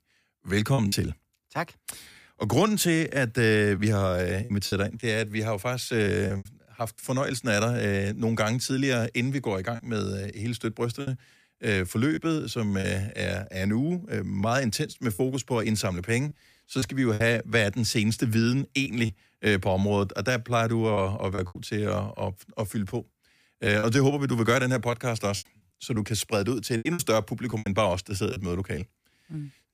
Velkommen til. Tak. Og grunden til, at øh, vi har inviteret dig ind, det er, at vi har jo faktisk øh, haft fornøjelsen af dig øh, nogle gange tidligere, inden vi går i gang med øh, hele støtbrøsterne. Øh, forløbet, som øh, er, er en uge, øh, meget intens med fokus på at indsamle penge, så skal vi jo have, hvad er den seneste viden egentlig øh, på området, og der plejer du at, at være god til at, at, at fylde på. Øh, og det håber vi, du vil gøre i den her podcast også, så du kan sprede det ud til et endnu større publikum end bare os, der sidder i et mødelokale. Mm.